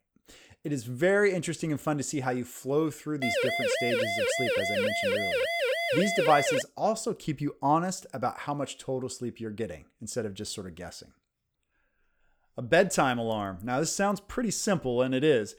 It is very interesting and fun to see how you flow through these different stages of sleep, as I mentioned earlier. These devices also keep you honest about how much total sleep you're getting instead of just sort of guessing. A bedtime alarm. Now, this sounds pretty simple and it is,